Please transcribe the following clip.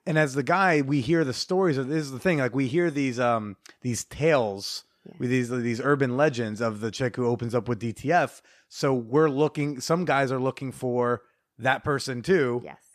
And as the guy, we hear the stories of this is the thing. Like we hear these um these tales yeah. with these these urban legends of the chick who opens up with DTF. So we're looking. Some guys are looking for that person too. Yes.